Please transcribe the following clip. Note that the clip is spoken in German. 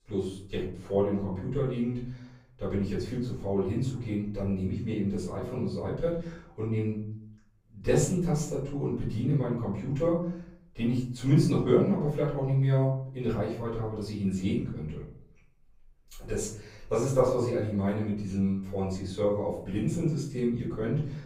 bloß direkt vor dem Computer liegend. Da bin ich jetzt viel zu faul hinzugehen, dann nehme ich mir eben das iPhone, oder iPad und nehme dessen Tastatur und bediene meinen Computer, den ich zumindest noch hören, aber vielleicht auch nicht mehr in Reichweite habe, dass ich ihn sehen könnte. Das, das ist das, was ich eigentlich meine mit diesem VNC Server auf Blinzeln-System. Ihr könnt